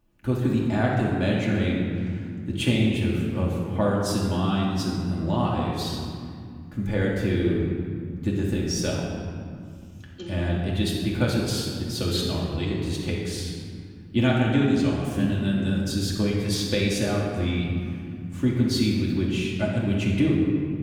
go through the act of measuring the change of, of hearts and minds and, and lives compared to did the thing sell mm-hmm. and it just because it's it's so snarly it just takes you're not going to do it as often and then that's just going to space out the frequency with which at which you do it